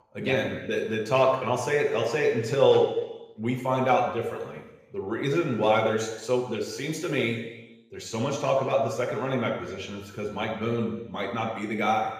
Again, yeah. the the talk, and I'll say it I'll say it until we find out differently. The reason why there's so there seems to me there's so much talk about the second running back position is because Mike Boone might not be the guy.